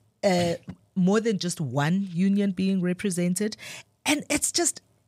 uh, more than just one union being represented. And it's just